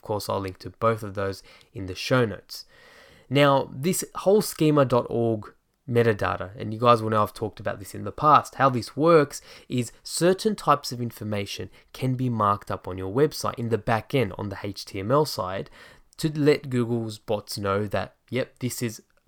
course I'll link to both of those in the show notes now this whole schema.org metadata and you guys will know I've talked about this in the past how this works is certain types of information can be marked up on your website in the back end on the html side to let Google's bots know that yep this is